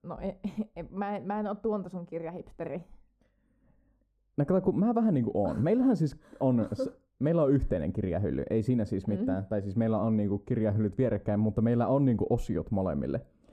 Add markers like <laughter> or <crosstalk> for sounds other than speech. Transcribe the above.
No e- e- mä en ole tuonta sun kirjahipsteri. No kata, kun mä vähän niin kuin oon. Meillähän siis on... <coughs> Meillä on yhteinen kirjahylly, ei siinä siis mitään. Mm. Tai siis meillä on niinku kirjahyllyt vierekkäin, mutta meillä on niinku osiot molemmille.